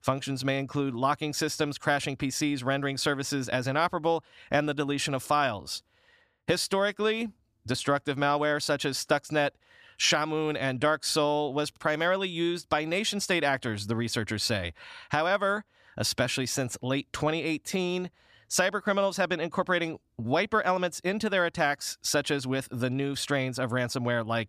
functions may include locking systems crashing pcs rendering services as inoperable and the deletion of files historically destructive malware such as stuxnet shamoon and dark soul was primarily used by nation-state actors the researchers say however especially since late 2018 cybercriminals have been incorporating wiper elements into their attacks such as with the new strains of ransomware